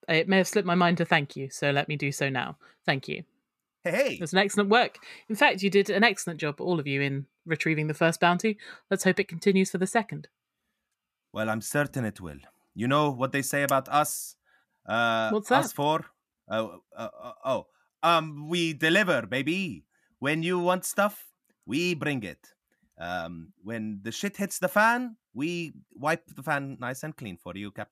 it may have slipped my mind to thank you, so let me do so now. Thank you. Hey it was an excellent work in fact you did an excellent job all of you in retrieving the first bounty let's hope it continues for the second well I'm certain it will you know what they say about us uh what's that? us for uh, uh, uh, oh um we deliver baby when you want stuff we bring it um, when the shit hits the fan we wipe the fan nice and clean for you